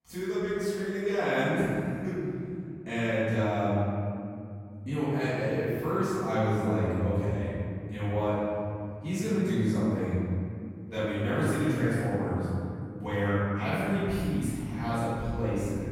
to the big screen again. and, um, you know, at, at first I was like, okay, you know what? He's going to do something that we've never seen in Transformers where every piece has a place in